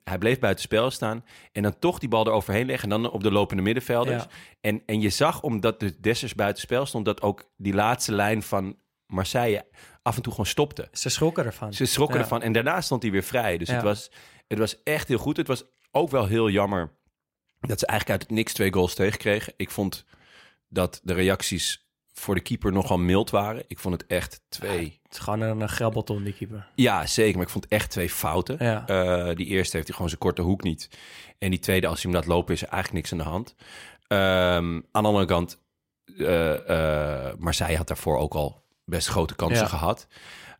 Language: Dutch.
Hij bleef buitenspel staan. En dan toch die bal eroverheen leggen en dan op de lopende middenvelden. Ja. En, en je zag omdat de Dessers buitenspel stond, dat ook die laatste lijn van. Marseille af en toe gewoon stopte. Ze schrokken ervan. Ze schrokken ja. ervan. En daarna stond hij weer vrij. Dus ja. het, was, het was echt heel goed. Het was ook wel heel jammer dat ze eigenlijk uit het niks twee goals tegenkregen. Ik vond dat de reacties voor de keeper nogal mild waren. Ik vond het echt twee. Ja, het is gewoon een geldbottom, die keeper. Ja, zeker. Maar ik vond echt twee fouten. Ja. Uh, die eerste heeft hij gewoon zijn korte hoek niet. En die tweede, als hij hem laat lopen, is er eigenlijk niks aan de hand. Uh, aan de andere kant, uh, uh, Marseille had daarvoor ook al. Best grote kansen ja. gehad.